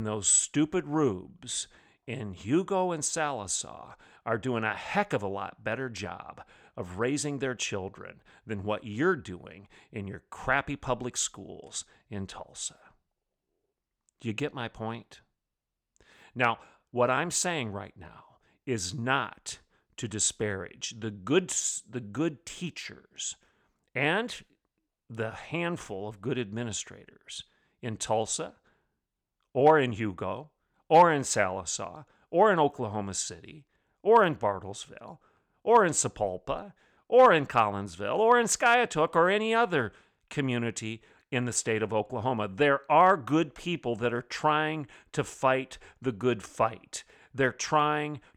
those stupid rubes in Hugo and Salisaw are doing a heck of a lot better job of raising their children than what you're doing in your crappy public schools in Tulsa. Do you get my point? Now, what I'm saying right now is not to disparage the good, the good teachers and the handful of good administrators in Tulsa. Or in Hugo, or in Salisaw, or in Oklahoma City, or in Bartlesville, or in Sepulpa, or in Collinsville, or in Skyatook, or any other community in the state of Oklahoma. There are good people that are trying to fight the good fight. They're trying